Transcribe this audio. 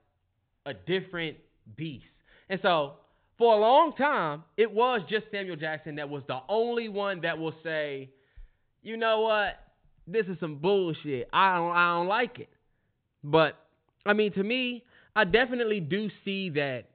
a different beast. And so for a long time, it was just Samuel Jackson that was the only one that will say, you know what, this is some bullshit. I don't, I don't like it. But I mean, to me, I definitely do see that.